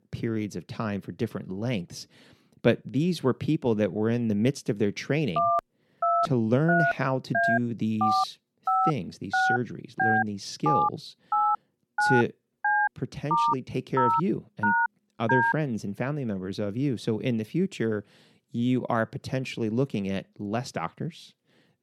periods of time for different lengths. But these were people that were in the midst of their training to learn how to do these things, these surgeries, learn these skills to potentially take care of you and other friends and family members of you. So in the future, you are potentially looking at less doctors